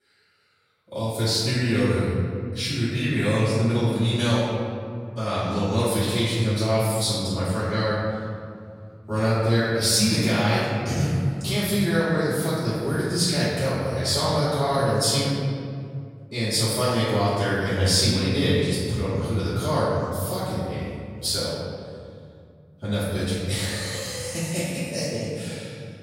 office studio to shoot an email. I was in the middle of an email. Um, little notification comes off. Someone's in my front yard. Run out there. I see the guy. can't figure out where the fuck, like, where did this guy go? I, I saw him by the car, don't see him. And so finally I go out there and I see what he did. He just put it on the hood of the car and I'm like, fucking A. So enough bitching.